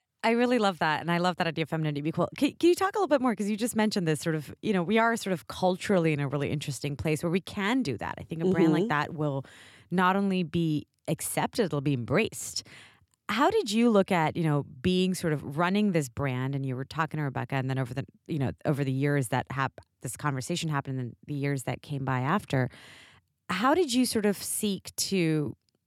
I really love that, and I love that idea of femininity be cool. Can, can you talk a little bit more? Because you just mentioned this sort of—you know—we are sort of culturally in a really interesting place where we can do that. I think a brand mm-hmm. like that will not only be accepted, it'll be embraced. How did you look at you know being sort of running this brand? And you were talking to Rebecca, and then over the you know over the years that hap- this conversation happened, and then the years that came by after, how did you sort of seek to